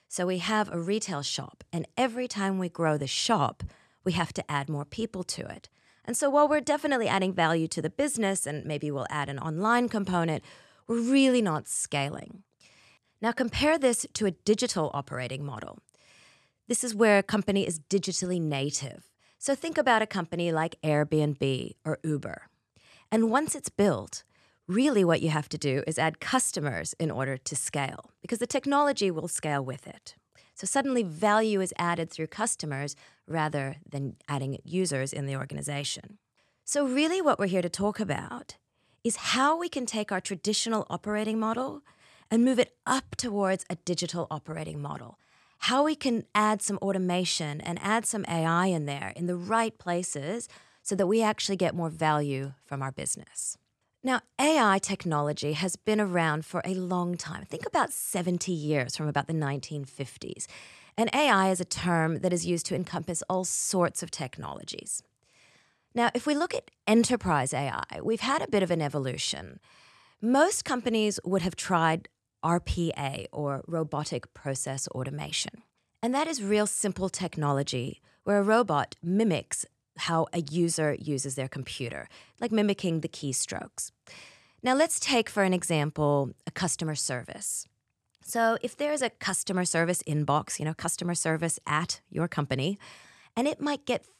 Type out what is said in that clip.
So we have a retail shop, and every time we grow the shop, we have to add more people to it. And so while we're definitely adding value to the business, and maybe we'll add an online component, we're really not scaling. Now compare this to a digital operating model. This is where a company is digitally native. So think about a company like Airbnb or Uber. And once it's built, really what you have to do is add customers in order to scale, because the technology will scale with it. So suddenly, value is added through customers rather than adding users in the organization. So, really, what we're here to talk about is how we can take our traditional operating model and move it up towards a digital operating model, how we can add some automation and add some AI in there in the right places. So, that we actually get more value from our business. Now, AI technology has been around for a long time. I think about 70 years from about the 1950s. And AI is a term that is used to encompass all sorts of technologies. Now, if we look at enterprise AI, we've had a bit of an evolution. Most companies would have tried RPA, or robotic process automation. And that is real simple technology where a robot mimics. How a user uses their computer, like mimicking the keystrokes. Now, let's take for an example a customer service. So, if there is a customer service inbox, you know, customer service at your company, and it might get